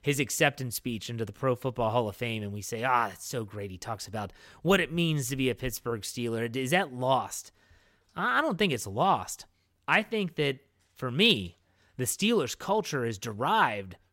his acceptance speech into the Pro Football Hall of Fame and we say, "Ah, that's so great. He talks about what it means to be a Pittsburgh Steeler." Is that lost? I don't think it's lost. I think that for me, the Steelers culture is derived